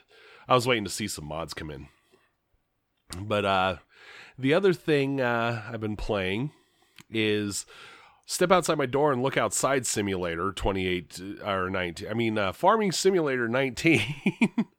I was waiting to see some mods come in. But uh the other thing uh I've been playing is step outside my door and look outside simulator 28 or 19 i mean uh, farming simulator 19